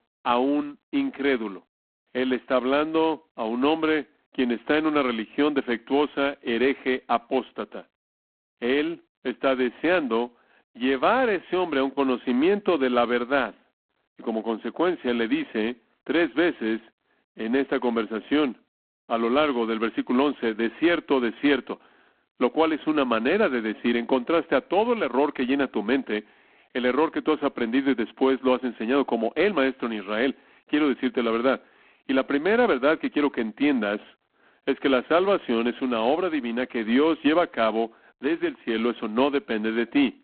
a un incrédulo. Él está hablando a un hombre quien está en una religión defectuosa, hereje apóstata. Él está deseando llevar a ese hombre a un conocimiento de la verdad. Y como consecuencia, le dice tres veces en esta conversación a lo largo del versículo once, de cierto, de cierto, lo cual es una manera de decir, en contraste a todo el error que llena tu mente, el error que tú has aprendido y después lo has enseñado como el maestro en Israel, quiero decirte la verdad. Y la primera verdad que quiero que entiendas es que la salvación es una obra divina que Dios lleva a cabo desde el cielo, eso no depende de ti.